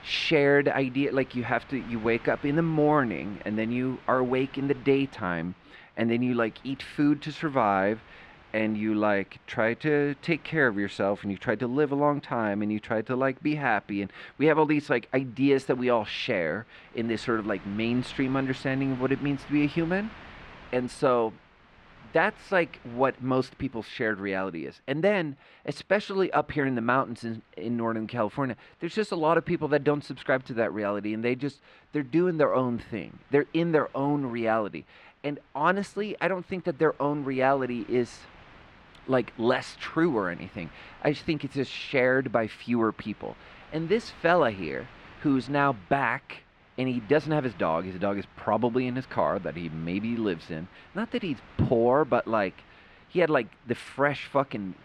shared idea like you have to you wake up in the morning and then you are awake in the daytime, and then you like eat food to survive, and you like try to take care of yourself and you try to live a long time and you try to like be happy and we have all these like ideas that we all share in this sort of like mainstream understanding of what it means to be a human. And so that's like what most people's shared reality is. And then, especially up here in the mountains in, in Northern California, there's just a lot of people that don't subscribe to that reality. And they just they're doing their own thing. They're in their own reality. And honestly, I don't think that their own reality is like less true or anything. I just think it's just shared by fewer people. And this fella here who's now back and he doesn't have his dog. His dog is probably in his car that he maybe lives in. Not that he's poor, but like he had like the fresh fucking